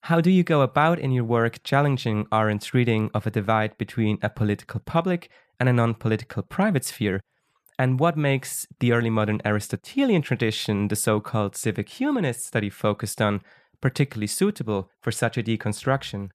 How do you go about in your work challenging Arendt's reading of a divide between a political public and a non-political private sphere? and what makes the early modern aristotelian tradition the so-called civic humanists study focused on particularly suitable for such a deconstruction